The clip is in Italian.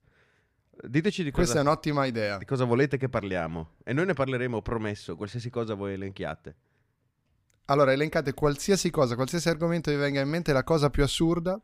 Diteci di cosa Questa è un'ottima idea. che cosa volete che parliamo? E noi ne parleremo promesso. Qualsiasi cosa voi elenchiate. Allora, elencate qualsiasi cosa, qualsiasi argomento vi venga in mente la cosa più assurda